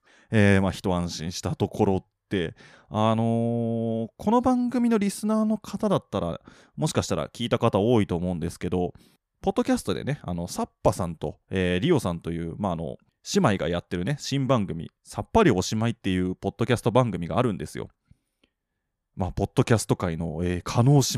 。一安心したところってあのこの番組のリスナーの方だったら、もしかしたら聞いた方多いと思うんですけど、ポッドキャストでね、サッパさんとえリオさんという、まああの姉妹がやってるね新番組、さっぱりおしまいっていうポッドキャスト番組があるんですよ。まあ、ポッドキャスト界の、えー、加納姉